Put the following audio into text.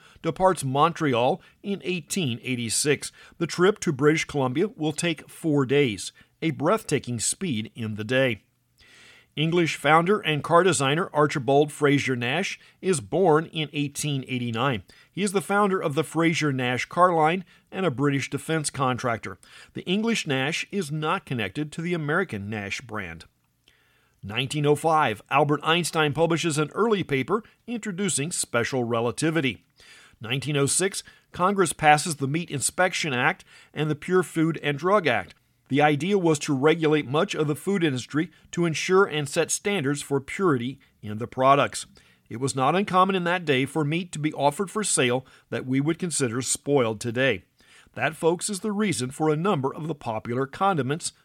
departs Montreal in 1886. The trip to British Columbia will take four days, a breathtaking speed in the day. English founder and car designer Archibald Fraser Nash is born in 1889. He is the founder of the Fraser Nash car line and a British defense contractor. The English Nash is not connected to the American Nash brand. 1905, Albert Einstein publishes an early paper introducing special relativity. 1906, Congress passes the Meat Inspection Act and the Pure Food and Drug Act. The idea was to regulate much of the food industry to ensure and set standards for purity in the products. It was not uncommon in that day for meat to be offered for sale that we would consider spoiled today. That, folks, is the reason for a number of the popular condiments